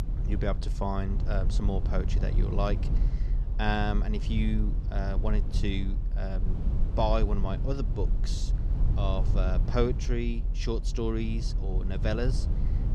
you'll be able to find uh, some more poetry that you'll like. Um, and if you uh, wanted to, um, Buy one of my other books of uh, poetry, short stories, or novellas, uh,